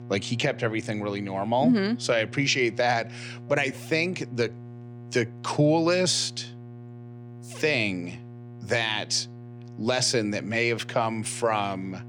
like he kept everything really normal mm-hmm. so i appreciate that but i think the the coolest thing that lesson that may have come from